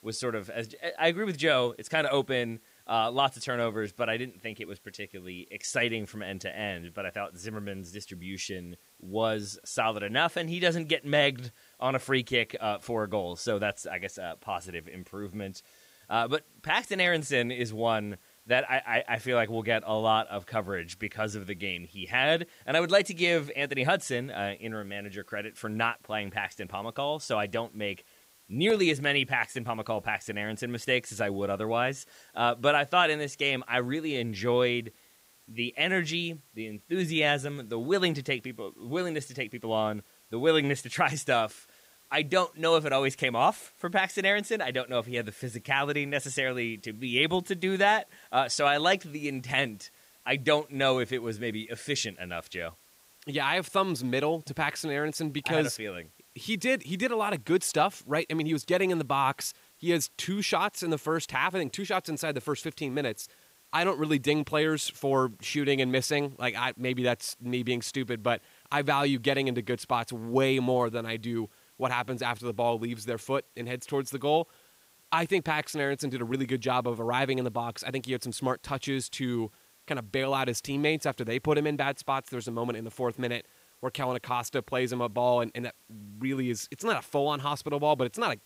was sort of as I agree with Joe, it's kind of open, uh, lots of turnovers, but I didn't think it was particularly exciting from end to end. But I thought Zimmerman's distribution was solid enough, and he doesn't get megged on a free kick uh, for a goal. So that's, I guess, a positive improvement. Uh, but Paxton Aronson is one that I, I, I feel like will get a lot of coverage because of the game he had. And I would like to give Anthony Hudson, uh, interim manager, credit for not playing Paxton Pomacall. So I don't make Nearly as many Paxton, Pomacall, Paxton, Aronson mistakes as I would otherwise. Uh, but I thought in this game, I really enjoyed the energy, the enthusiasm, the willing to take people, willingness to take people on, the willingness to try stuff. I don't know if it always came off for Paxton, Aronson. I don't know if he had the physicality necessarily to be able to do that. Uh, so I liked the intent. I don't know if it was maybe efficient enough, Joe. Yeah, I have thumbs middle to Paxton Aronson because feeling. he did he did a lot of good stuff. Right, I mean he was getting in the box. He has two shots in the first half. I think two shots inside the first fifteen minutes. I don't really ding players for shooting and missing. Like I maybe that's me being stupid, but I value getting into good spots way more than I do what happens after the ball leaves their foot and heads towards the goal. I think Paxton Aronson did a really good job of arriving in the box. I think he had some smart touches to. Kind of bail out his teammates after they put him in bad spots. There's a moment in the fourth minute where Kellen Acosta plays him a ball, and, and that really is it's not a full-on hospital ball, but it's not a